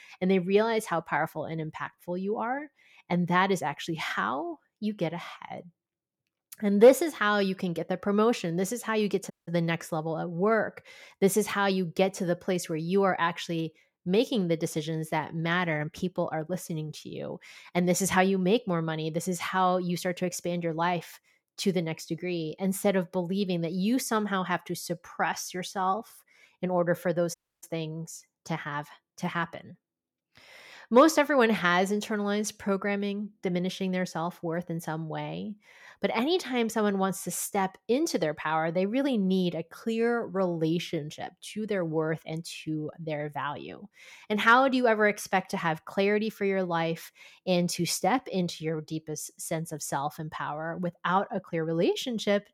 and they realize how powerful and impactful you are. And that is actually how you get ahead. And this is how you can get the promotion. This is how you get to the next level at work. This is how you get to the place where you are actually making the decisions that matter and people are listening to you and this is how you make more money this is how you start to expand your life to the next degree instead of believing that you somehow have to suppress yourself in order for those things to have to happen most everyone has internalized programming, diminishing their self worth in some way. But anytime someone wants to step into their power, they really need a clear relationship to their worth and to their value. And how do you ever expect to have clarity for your life and to step into your deepest sense of self and power without a clear relationship